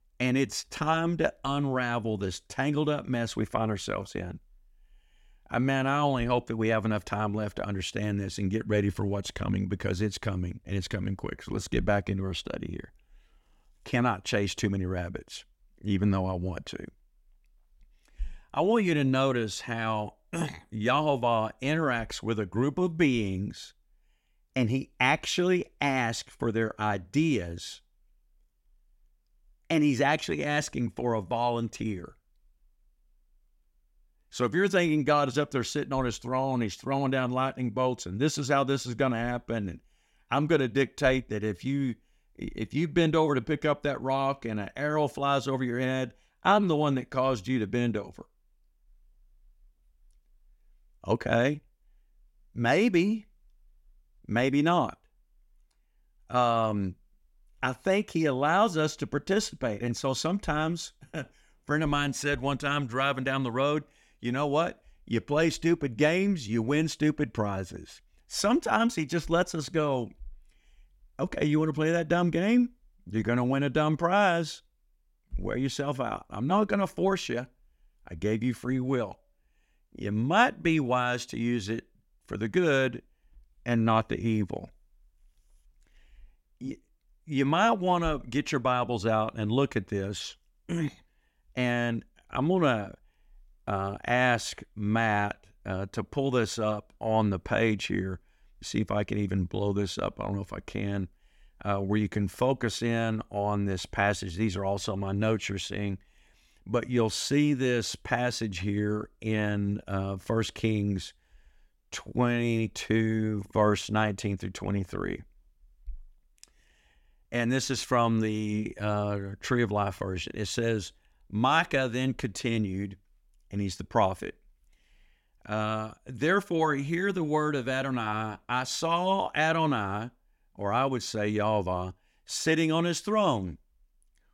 and it's time to unravel this tangled up mess we find ourselves in. I Man, I only hope that we have enough time left to understand this and get ready for what's coming because it's coming and it's coming quick. So let's get back into our study here. Cannot chase too many rabbits, even though I want to. I want you to notice how. yahovah interacts with a group of beings and he actually asks for their ideas and he's actually asking for a volunteer so if you're thinking god is up there sitting on his throne he's throwing down lightning bolts and this is how this is going to happen and i'm going to dictate that if you if you bend over to pick up that rock and an arrow flies over your head i'm the one that caused you to bend over Okay, maybe, maybe not. Um, I think he allows us to participate. And so sometimes, a friend of mine said one time driving down the road, you know what? You play stupid games, you win stupid prizes. Sometimes he just lets us go, okay, you want to play that dumb game? You're going to win a dumb prize. Wear yourself out. I'm not going to force you. I gave you free will. You might be wise to use it for the good and not the evil. You, you might want to get your Bibles out and look at this. and I'm going to uh, ask Matt uh, to pull this up on the page here, see if I can even blow this up. I don't know if I can, uh, where you can focus in on this passage. These are also my notes you're seeing. But you'll see this passage here in uh, 1 Kings 22, verse 19 through 23. And this is from the uh, Tree of Life version. It says Micah then continued, and he's the prophet. Uh, therefore, hear the word of Adonai. I saw Adonai, or I would say Yahweh, sitting on his throne.